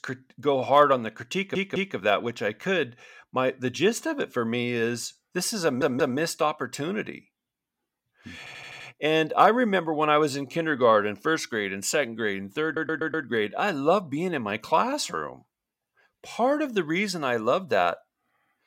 crit- go hard on the critique of that which i could my the gist of it for me is this is a missed opportunity and i remember when i was in kindergarten first grade and second grade and third grade i loved being in my classroom part of the reason i loved that